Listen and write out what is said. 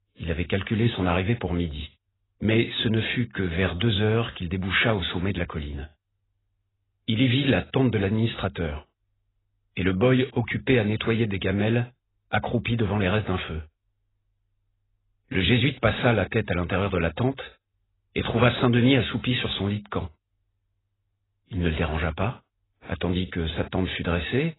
Il avait calculé son arrivée pour midi, mais ce ne fut que vers deux heures qu'il déboucha au sommet de la colline. Il y vit la tente de l'administrateur, et le boy occupé à nettoyer des gamelles, accroupi devant les restes d'un feu. Le jésuite passa la tête à l'intérieur de la tente, et trouva Saint Denis assoupi sur son lit de camp. Il ne le dérangea pas, attendit que sa tante fût dressée,